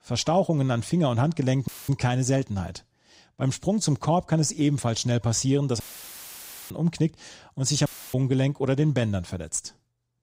Verstauchungen an Finger- und Handgelenken sind keine Seltenheit. Beim Sprung zum Korb kann es ebenfalls schnell passieren, dass Landen umknickt und sich am Sprunggelenk oder den Bändern verletzt.